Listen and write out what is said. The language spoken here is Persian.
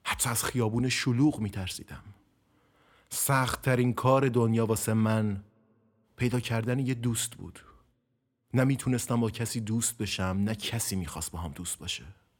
حتی از خیابون شلوغ می ترسیدم سخت ترین کار دنیا واسه من پیدا کردن یه دوست بود میتونستم با کسی دوست بشم نه کسی میخواست با هم دوست باشه